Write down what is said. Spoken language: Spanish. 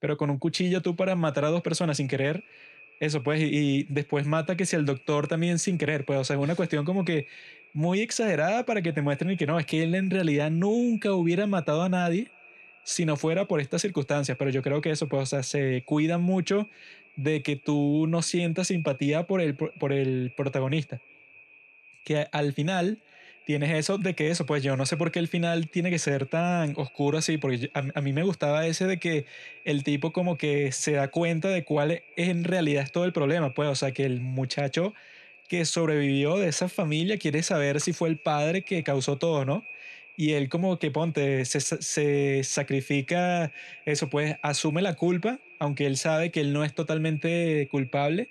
Pero con un cuchillo tú para matar a dos personas sin querer, eso pues, y después mata que si el doctor también sin querer, pues, o sea, es una cuestión como que muy exagerada para que te muestren y que no, es que él en realidad nunca hubiera matado a nadie si no fuera por estas circunstancias. Pero yo creo que eso, pues, o sea, se cuidan mucho de que tú no sientas simpatía por el, por, por el protagonista. Que al final tienes eso de que eso, pues yo no sé por qué el final tiene que ser tan oscuro así, porque a, a mí me gustaba ese de que el tipo como que se da cuenta de cuál es en realidad es todo el problema, pues, o sea, que el muchacho que sobrevivió de esa familia quiere saber si fue el padre que causó todo, ¿no? Y él como que, ponte, se, se sacrifica, eso, pues, asume la culpa aunque él sabe que él no es totalmente culpable,